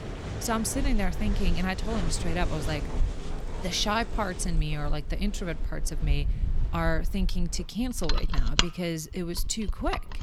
so i'm sitting there thinking and i told him straight up i was like the shy parts in me or like the introvert parts of me are thinking to cancel right now because it was too quick